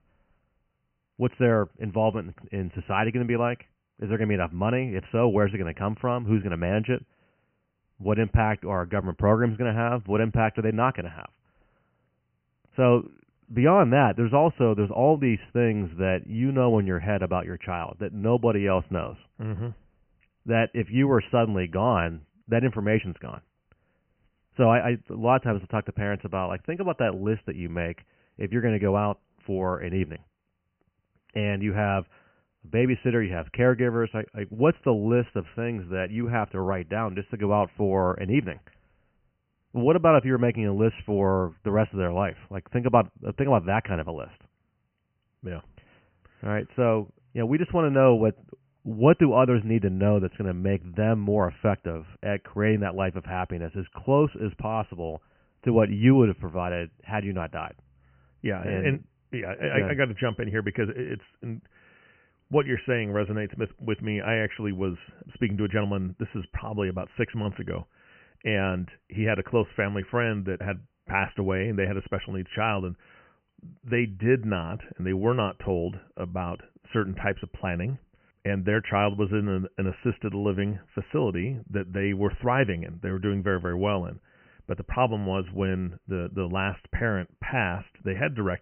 What's their involvement in, in society going to be like? Is there going to be enough money? If so, where's it going to come from? Who's going to manage it? What impact are our government programs going to have? What impact are they not going to have? So, beyond that there's also there's all these things that you know in your head about your child that nobody else knows mm-hmm. that if you were suddenly gone that information's gone so i, I a lot of times i talk to parents about like think about that list that you make if you're going to go out for an evening and you have a babysitter you have caregivers like, like what's the list of things that you have to write down just to go out for an evening what about if you're making a list for the rest of their life? like think about think about that kind of a list. yeah, all right, so yeah, you know, we just want to know what what do others need to know that's gonna make them more effective at creating that life of happiness as close as possible to what you would have provided had you not died? Yeah and, and, and yeah and, I, I got to jump in here because it's what you're saying resonates with, with me. I actually was speaking to a gentleman this is probably about six months ago and he had a close family friend that had passed away and they had a special needs child and they did not and they were not told about certain types of planning and their child was in an, an assisted living facility that they were thriving in they were doing very very well in but the problem was when the the last parent passed they had